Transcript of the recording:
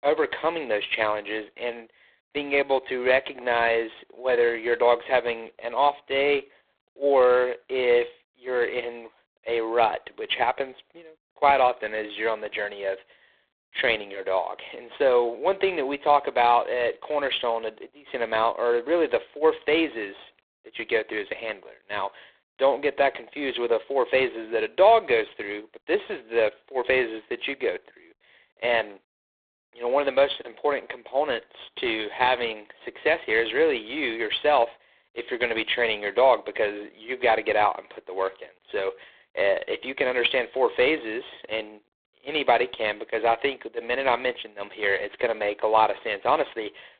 overcoming those challenges and being able to recognize whether your dog's having an off day or if you're in a rut, which happens you know quite often as you're on the journey of training your dog. And so, one thing that we talk about at Cornerstone a, a decent amount are really the four phases that you go through as a handler. Now don't get that confused with the four phases that a dog goes through but this is the four phases that you go through and you know one of the most important components to having success here is really you yourself if you're going to be training your dog because you've got to get out and put the work in so uh, if you can understand four phases and anybody can because i think the minute i mention them here it's going to make a lot of sense honestly